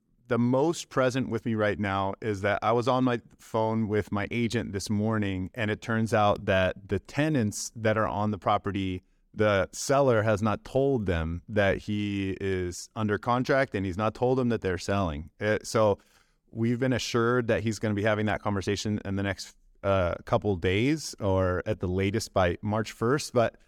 the most present with me right now is that I was on my phone with my agent this morning, and it turns out that the tenants that are on the property. The seller has not told them that he is under contract, and he's not told them that they're selling. It, so, we've been assured that he's going to be having that conversation in the next uh, couple of days, or at the latest by March first. But